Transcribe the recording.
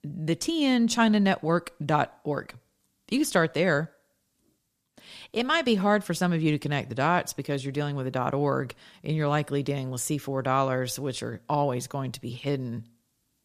the TN China Network.org. You can start there. It might be hard for some of you to connect the dots because you're dealing with a dot org and you're likely dealing with C four dollars, which are always going to be hidden.